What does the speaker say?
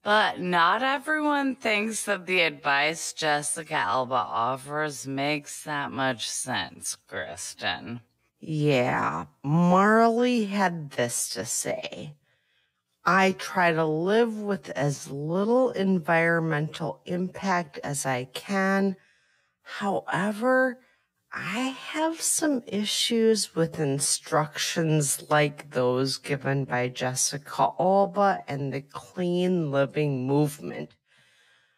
But not everyone thinks that the advice Jessica Alba offers makes that much sense, Kristen. Yeah. Marley had this to say. I try to live with as little environmental impact as I can. However, I have some issues with instructions like those given by Jessica Alba and the clean living movement.